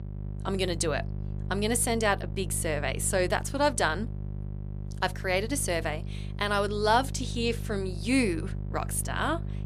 I'm going to do it. I'm going to send out a big survey. So that's what I've done i've created a survey and i would love to hear from you rockstar